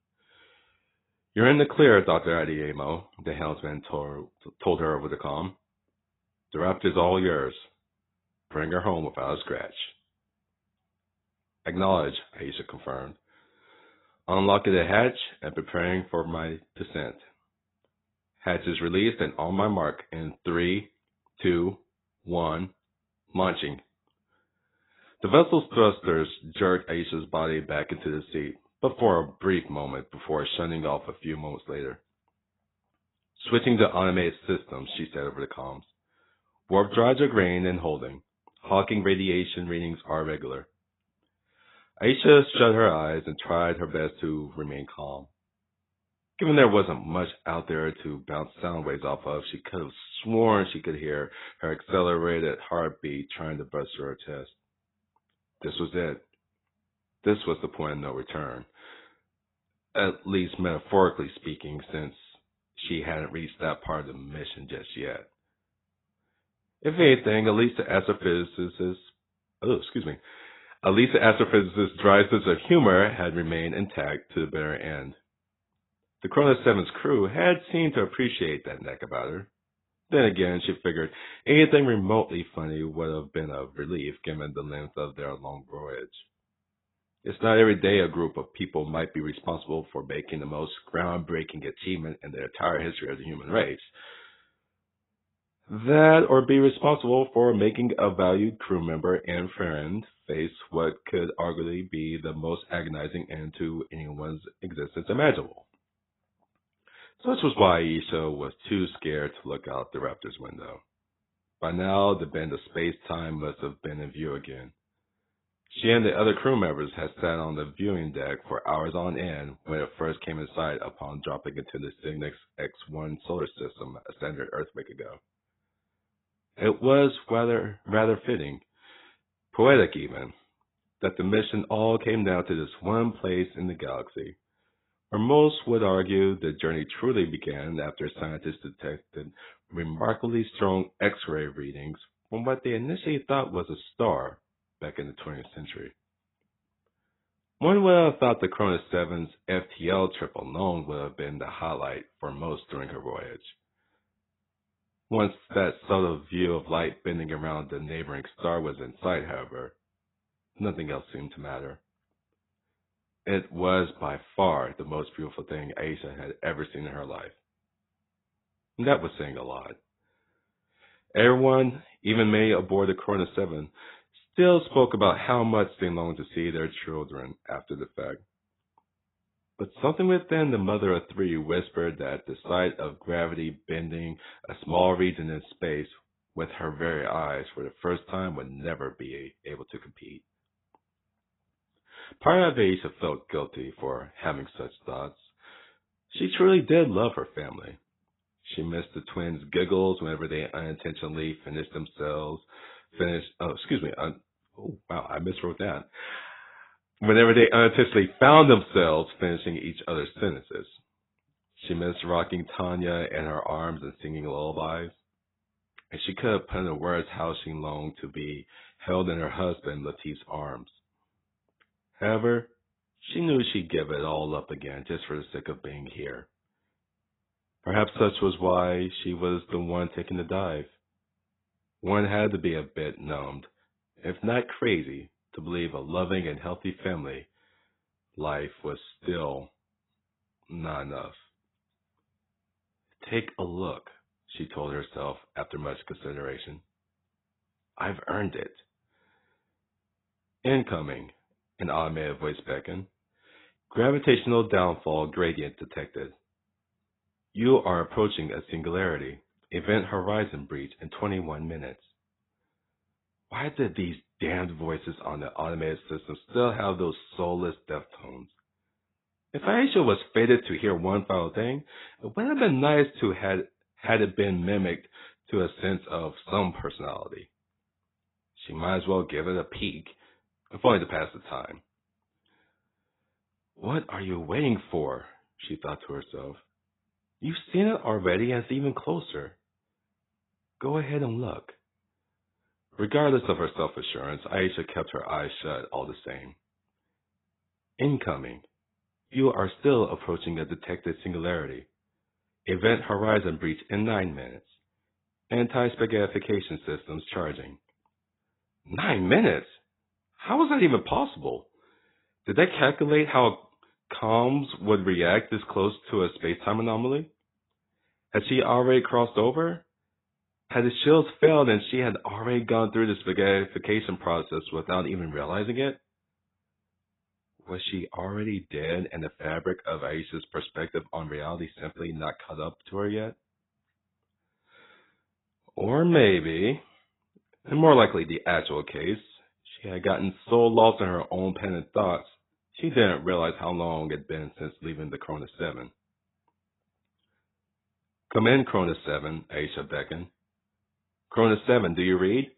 You're in the clear, Doctor adiemo The helmsman told her over the comm. The raptor's all yours. Bring her home without a scratch. Acknowledge, Aisha confirmed. Unlocking the hatch and preparing for my descent. Hatch is released and on my mark. In three, two, one, launching. The vessel's thrusters jerked Aisha's body back into the seat. But for a brief moment before shunning off a few moments later. Switching to automated systems, she said over the comms. Warp drives are green and holding. Hawking radiation readings are regular. Aisha shut her eyes and tried her best to remain calm. Given there wasn't much out there to bounce sound waves off of, she could have sworn she could hear her accelerated heartbeat trying to bust through her chest. This was it this was the point of no return, at least metaphorically speaking, since she hadn't reached that part of the mission just yet. if anything, at least astrophysicist's, oh, excuse me, at least the astrophysicist's dry sense of humor had remained intact to the bitter end. the _chronos_ 7's crew had seemed to appreciate that neck about her. then again, she figured, anything remotely funny would have been a relief given the length of their long voyage it's not every day a group of people might be responsible for making the most groundbreaking achievement in the entire history of the human race. that or be responsible for making a valued crew member and friend face what could arguably be the most agonizing end to anyone's existence imaginable such was why isha was too scared to look out the raptor's window by now the bend of space-time must have been in view again. She and the other crew members had sat on the viewing deck for hours on end when it first came in sight upon dropping into the Cygnus X1 solar system a standard earthquake ago. It was rather, rather fitting, poetic even, that the mission all came down to this one place in the galaxy, where most would argue the journey truly began after scientists detected remarkably strong X ray readings from what they initially thought was a star. Back in the 20th century. One would have thought the Chronos 7's FTL trip alone would have been the highlight for most during her voyage. Once that subtle view of light bending around the neighboring star was in sight, however, nothing else seemed to matter. It was by far the most beautiful thing Aisha had ever seen in her life. And that was saying a lot. Everyone even many aboard the Corona 7 still spoke about how much they longed to see their children after the fact. But something within the mother of three whispered that the sight of gravity bending a small region in space with her very eyes for the first time would never be able to compete. Paradivisha felt guilty for having such thoughts. She truly did love her family. She missed the twins' giggles whenever they unintentionally finished themselves finished oh excuse me un, oh wow, I miswrote that. Whenever they unintentionally found themselves finishing each other's sentences. She missed rocking Tanya in her arms and singing lullabies. And she could have put into words how she longed to be held in her husband, Latif's arms. However, she knew she'd give it all up again just for the sake of being here. Perhaps such was why she was the one taking the dive. One had to be a bit numbed, if not crazy, to believe a loving and healthy family life was still not enough. Take a look, she told herself after much consideration. I've earned it. Incoming, an automated voice beckoned. Gravitational downfall gradient detected. You are approaching a singularity event horizon breach in twenty-one minutes. Why did these damned voices on the automated system still have those soulless death tones? If Aisha was fated to hear one final thing, it would have been nice to had had it been mimicked to a sense of some personality. She might as well give it a peek, if only to pass the time. What are you waiting for? She thought to herself. You've seen it already, and it's even closer. Go ahead and look. Regardless of her self-assurance, Aisha kept her eyes shut all the same. Incoming, you are still approaching a detected singularity, event horizon breach in nine minutes. Anti-specification systems charging. Nine minutes? How is that even possible? Did they calculate how? Combs would react this close to a space time anomaly? Had she already crossed over? Had the shields failed and she had already gone through the spaghettification process without even realizing it? Was she already dead and the fabric of Aisha's perspective on reality simply not cut up to her yet? Or maybe, and more likely the actual case, she had gotten so lost in her own pen and thoughts. She didn't realize how long it'd been since leaving the Cronus-7. Come in, Cronus-7, Aisha beckoned. Cronus-7, do you read?